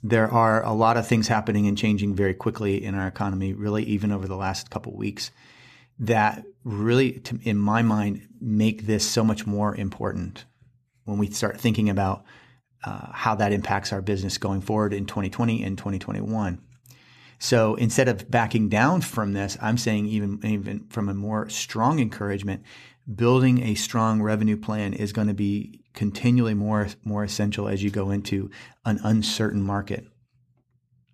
there are a lot of things happening and changing very quickly in our economy really even over the last couple of weeks that really in my mind make this so much more important when we start thinking about uh, how that impacts our business going forward in 2020 and 2021. So instead of backing down from this, I'm saying even, even from a more strong encouragement, building a strong revenue plan is going to be continually more, more essential as you go into an uncertain market.